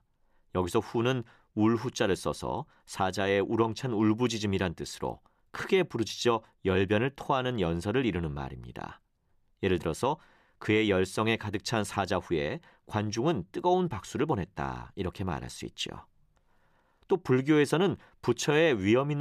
여기서 후는 울후자를 써서 사자의 우렁찬 울부짖음이란 뜻으로 크게 부르짖어 열변을 토하는 연설을 이루는 말입니다. 예를 들어서, 그의 열성에 가득 찬 사자 후에 관중은 뜨거운 박수를 보냈다. 이렇게 말할 수 있죠. 또 불교에서는 부처의 위험